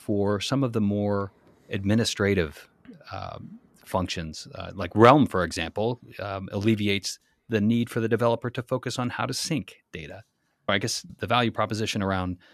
for some of the more administrative uh, functions, uh, like Realm, for example, um, alleviates the need for the developer to focus on how to sync data. I guess the value proposition around